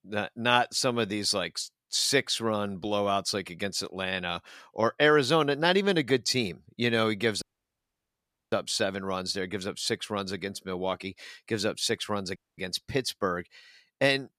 Not, not some of these like six run blowouts like against Atlanta or Arizona. Not even a good team. You know, he gives up seven runs there, gives up six runs against Milwaukee, gives up six runs against Pittsburgh. And,